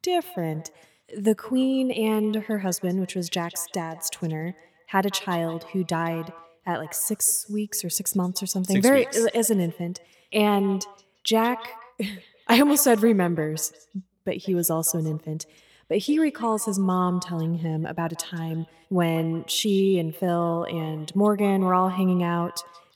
different. The Queen and her husband, which was Jack's dad's twinner, had a child who died at like six weeks or six months or something. Six very weeks. as an infant. And Jack, I almost said remembers, but he was also an infant. But he recalls his mom telling him about a time when she and Phil and Morgan were all hanging out